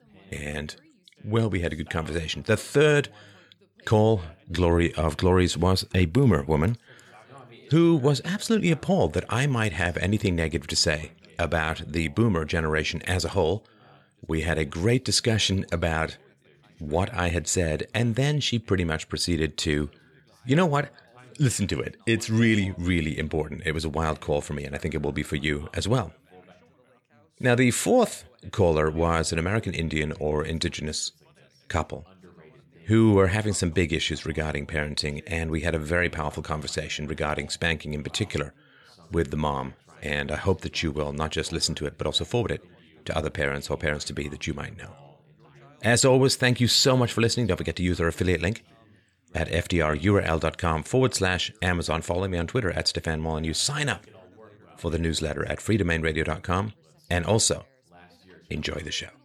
And well we had a good conversation. The third Call Glory of Glories was a boomer woman who was absolutely appalled that I might have anything negative to say about the boomer generation as a whole. We had a great discussion about what I had said, and then she pretty much proceeded to, you know what, listen to it. It's really, really important. It was a wild call for me, and I think it will be for you as well. Now, the fourth caller was an American Indian or indigenous couple who are having some big issues regarding parenting. And we had a very powerful conversation regarding spanking in particular with the mom. And I hope that you will not just listen to it, but also forward it to other parents or parents-to-be that you might know. As always, thank you so much for listening. Don't forget to use our affiliate link at fdrurl.com forward slash Amazon. Follow me on Twitter at Stefan You Sign up for the newsletter at freedomainradio.com. And also, enjoy the show.